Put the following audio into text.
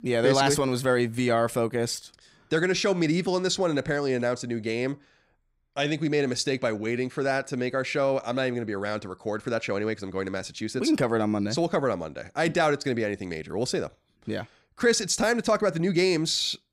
their last one was very VR focused. They're going to show Medieval in this one and apparently announce a new game. I think we made a mistake by waiting for that to make our show. I'm not even going to be around to record for that show anyway because I'm going to Massachusetts. We can cover it on Monday. So we'll cover it on Monday. I doubt it's going to be anything major. We'll see though. Yeah. Chris, it's time to talk about the new games.